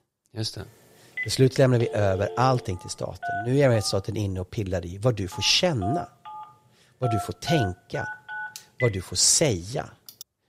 Just det. slut lämnar vi över allting till staten. Nu är staten inne och pillar i vad du får känna, vad du får tänka vad du får säga.